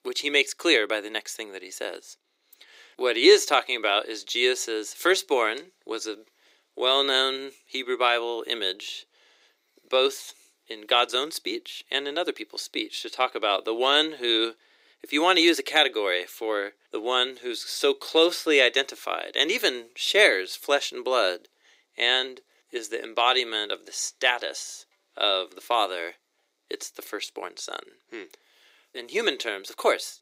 which he makes clear by the next thing that he says. What he is talking about is Jesus' firstborn was a well known Hebrew Bible image, both in God's own speech and in other people's speech, to talk about the one who, if you want to use a category for the one who's so closely identified and even shares flesh and blood and is the embodiment of the status of the father, it's the firstborn son. Hmm. In human terms, of course,